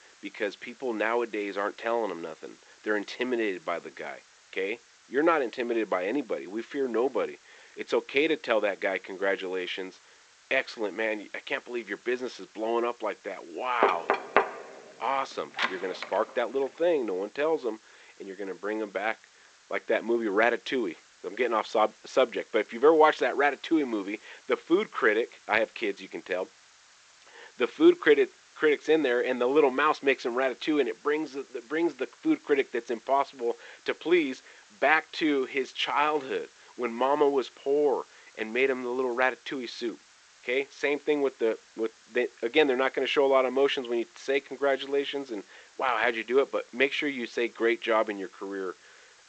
because people nowadays aren't telling them nothing. They're intimidated by the guy. Okay. You're not intimidated by anybody. We fear nobody. It's okay to tell that guy, Congratulations. Excellent, man. I can't believe your business is blowing up like that. Wow. Awesome. You're going to spark that little thing. No one tells them. And you're going to bring them back like that movie Ratatouille. I'm getting off sub- subject. But if you've ever watched that Ratatouille movie, the food critic, I have kids, you can tell. The food critic critic's in there, and the little mouse makes him ratatouille, and it brings, it brings the food critic that's impossible to please back to his childhood when mama was poor and made him the little ratatouille soup. Okay. Same thing with the, with the, again, they're not going to show a lot of emotions when you say congratulations and wow, how'd you do it? But make sure you say great job in your career